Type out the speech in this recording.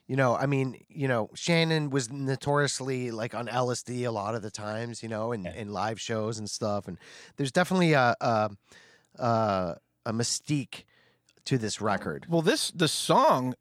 you know, I mean, you know, Shannon was notoriously like on LSD a lot of the times, you know, in, yeah. in live shows and stuff. And there's definitely a uh a, a, a mystique to this record. Well, this the song